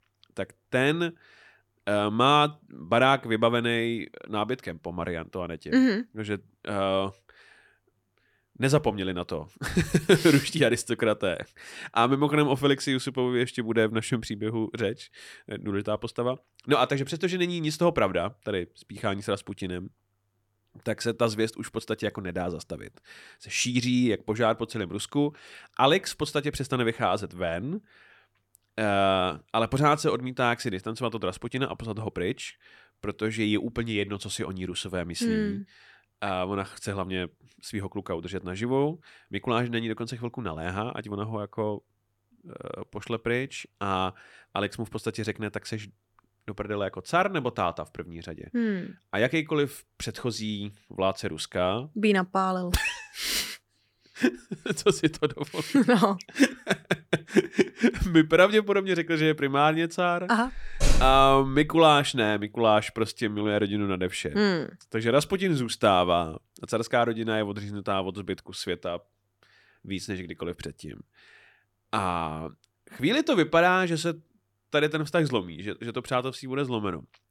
tak ten uh, má barák vybavený nábytkem po Marianto Takže mm-hmm. uh, nezapomněli na to ruští aristokraté. A mimochodem o Felixi Jusupovi ještě bude v našem příběhu řeč. Důležitá postava. No a takže přestože není nic toho pravda, tady spíchání s Rasputinem, tak se ta zvěst už v podstatě jako nedá zastavit. Se šíří jak požár po celém Rusku. Alex v podstatě přestane vycházet ven, ale pořád se odmítá, jak si distancovat od Rasputina a poslat ho pryč, protože je úplně jedno, co si o ní rusové myslí. Hmm. ona chce hlavně svého kluka udržet na živou. Mikuláš není dokonce chvilku naléhá, ať ona ho jako pošle pryč a Alex mu v podstatě řekne, tak se. No, prdele jako car nebo táta v první řadě. Hmm. A jakýkoliv předchozí vládce Ruska by napálil. co si to dovolí? No. by pravděpodobně řekl, že je primárně car. Aha. A Mikuláš ne. Mikuláš prostě miluje rodinu nade vše. Hmm. Takže Rasputin zůstává. A carská rodina je odříznutá od zbytku světa víc než kdykoliv předtím. A chvíli to vypadá, že se tady ten vztah zlomí, že, že to přátelství bude zlomeno.